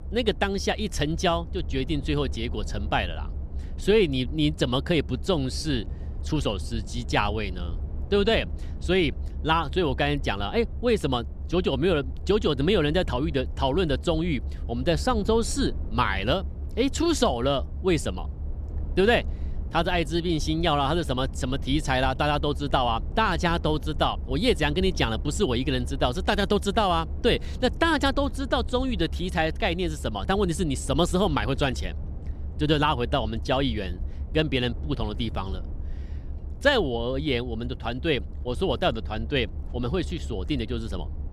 那个当下一成交，就决定最后结果成败了啦。所以你你怎么可以不重视出手时机价位呢？对不对？所以拉，所以我刚才讲了，哎，为什么久久没有，久久的没有人在讨论的讨论的中遇，我们在上周四买了，哎，出手了，为什么？对不对？他的艾滋病新药啦，他是什么什么题材啦，大家都知道啊，大家都知道。我叶子阳跟你讲了，不是我一个人知道，是大家都知道啊。对，那大家都知道中遇的题材概念是什么？但问题是你什么时候买会赚钱？这就,就拉回到我们交易员跟别人不同的地方了。在我而言，我们的团队，我说我带的团队，我们会去锁定的就是什么